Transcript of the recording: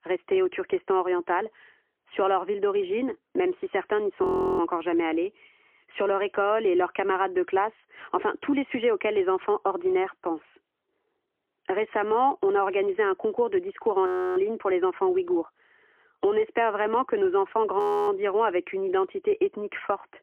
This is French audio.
restée au Turkestan oriental, sur leur ville d'origine, même si certains n'y sont encore jamais allés, sur leur école et leurs camarades de classe, enfin tous les sujets auxquels les enfants ordinaires pensent. Récemment, on a organisé un concours de discours en ligne pour les enfants ouïghours. On espère vraiment que nos enfants grandiront avec une identité ethnique forte.